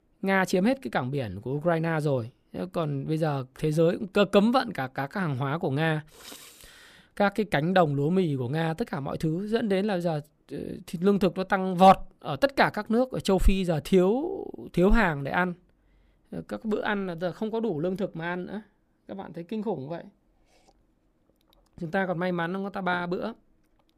Nga chiếm hết cái cảng biển của Ukraine rồi. Còn bây giờ thế giới cũng cơ cấm vận cả, cả các hàng hóa của Nga. Các cái cánh đồng lúa mì của Nga, tất cả mọi thứ dẫn đến là giờ thịt lương thực nó tăng vọt ở tất cả các nước ở châu Phi giờ thiếu thiếu hàng để ăn. Các bữa ăn là giờ không có đủ lương thực mà ăn nữa các bạn thấy kinh khủng vậy chúng ta còn may mắn nó có ta ba bữa